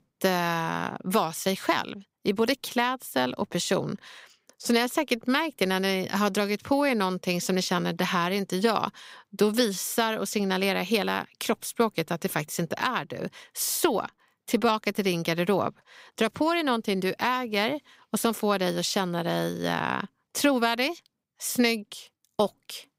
uh, vara sig själv, i både klädsel och person. Så ni jag säkert märkte när ni har dragit på er någonting som ni känner, det här är inte jag. Då visar och signalerar hela kroppsspråket att det faktiskt inte är du. Så Tillbaka till din garderob. Dra på dig någonting du äger och som får dig att känna dig trovärdig, snygg och